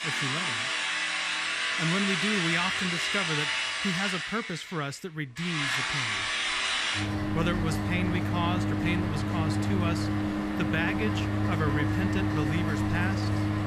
if we let him. And when we do, we often discover that he has a purpose for us that redeems the pain. Whether it was pain we caused or pain that was caused to us, the baggage of a repentant believer's past